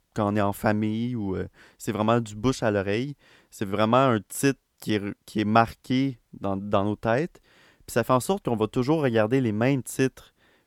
quand on est en famille, ou euh, c'est vraiment du bouche à l'oreille. C'est vraiment un titre qui, qui est marqué dans, dans nos têtes. Puis ça fait en sorte qu'on va toujours regarder les mêmes titres.